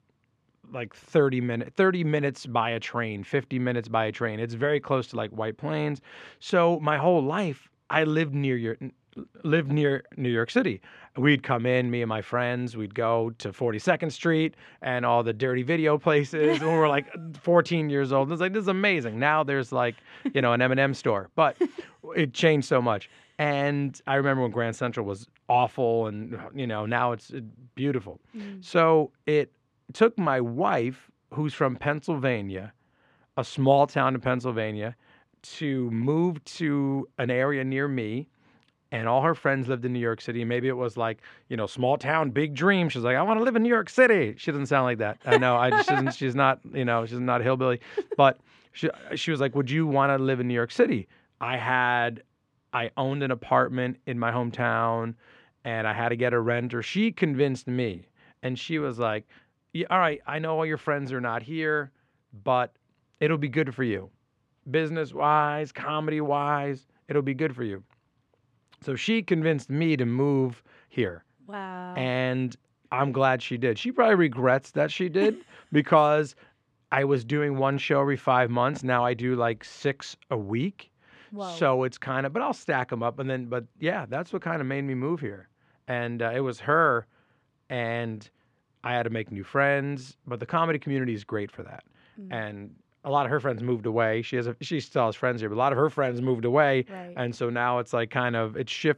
like 30 minutes 30 minutes by a train 50 minutes by a train it's very close to like white plains so my whole life i lived near your lived near New York city. We'd come in, me and my friends, we'd go to 42nd street and all the dirty video places. we were like 14 years old. It was like, this is amazing. Now there's like, you know, an M M&M and M store, but it changed so much. And I remember when grand central was awful and you know, now it's beautiful. Mm. So it took my wife who's from Pennsylvania, a small town in Pennsylvania to move to an area near me and all her friends lived in new york city maybe it was like you know small town big dream she's like i want to live in new york city she doesn't sound like that i know I just isn't, she's not you know she's not a hillbilly but she, she was like would you want to live in new york city i had i owned an apartment in my hometown and i had to get a renter she convinced me and she was like yeah, all right i know all your friends are not here but it'll be good for you business wise comedy wise it'll be good for you so she convinced me to move here. Wow. And I'm glad she did. She probably regrets that she did because I was doing one show every five months. Now I do like six a week. Whoa. So it's kind of, but I'll stack them up. And then, but yeah, that's what kind of made me move here. And uh, it was her. And I had to make new friends. But the comedy community is great for that. Mm. And a lot of her friends moved away. She has she still has friends here, but a lot of her friends moved away right. and so now it's like kind of it's